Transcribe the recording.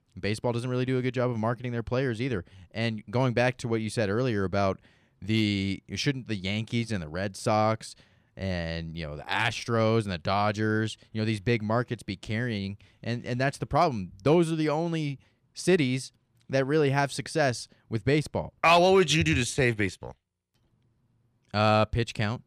baseball doesn't really do a good job of marketing their players either. And going back to what you said earlier about the shouldn't the Yankees and the Red Sox and you know the Astros and the Dodgers, you know these big markets be carrying and and that's the problem. Those are the only cities that really have success with baseball. Oh, uh, what would you do to save baseball? Uh, pitch count.